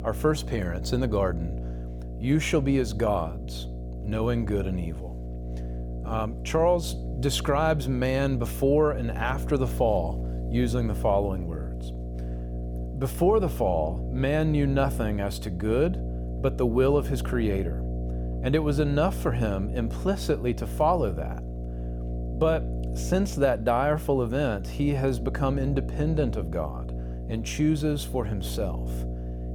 Our first parents in the garden, you shall be as gods, knowing good and evil. Um, Charles describes man before and after the fall using the following words Before the fall, man knew nothing as to good but the will of his creator, and it was enough for him implicitly to follow that. But since that direful event, he has become independent of God and chooses for himself.